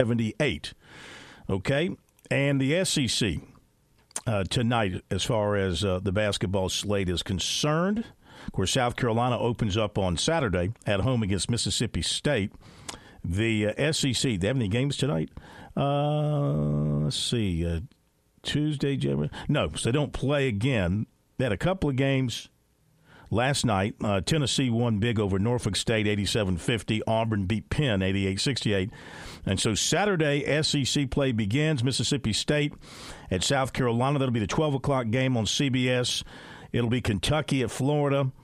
okay and the sec uh, tonight, as far as uh, the basketball slate is concerned, where South Carolina opens up on Saturday at home against Mississippi State. The uh, SEC, do they have any games tonight? Uh, let's see. Uh, Tuesday, January? No, so they don't play again. They had a couple of games last night. Uh, Tennessee won big over Norfolk State, 87 50. Auburn beat Penn, 88 68. And so Saturday, SEC play begins. Mississippi State. At South Carolina, that'll be the twelve o'clock game on CBS. It'll be Kentucky at Florida,